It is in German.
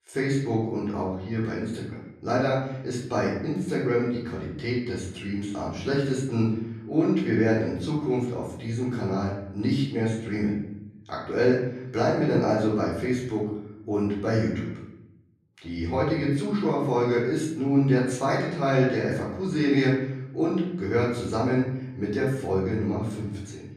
Facebook und auch hier bei Instagram. Leider ist bei Instagram die Qualität des Streams am schlechtesten und wir werden in Zukunft auf diesem Kanal nicht mehr streamen. Aktuell bleiben wir dann also bei Facebook und bei YouTube. Die heutige Zuschauerfolge ist nun der zweite Teil der FAQ-Serie und gehört zusammen mit der Folge Nummer 15.